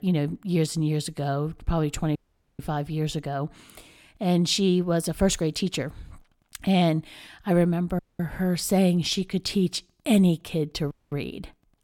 you know years and years ago probably 25 years ago and she was a first grade teacher and i remember her saying she could teach any kid to read